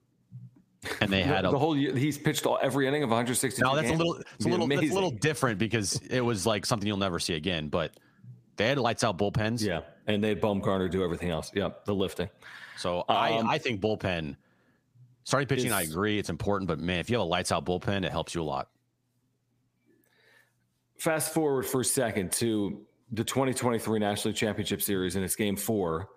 And they no, had a, the whole. Year, he's pitched all, every inning of 160. No, that's games. a little, it's a little, a little different because it was like something you'll never see again. But they had lights out bullpens. Yeah, and they had bumgarner do everything else. Yeah, the lifting. So um, I, I think bullpen, starting pitching, is, I agree, it's important. But man, if you have a lights out bullpen, it helps you a lot. Fast forward for a second to the 2023 National League Championship Series, and it's Game Four,